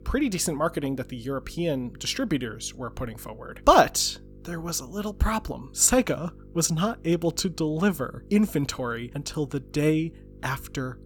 pretty decent marketing that the European distributors were putting forward. But there was a little problem Sega was not able to deliver inventory until the day after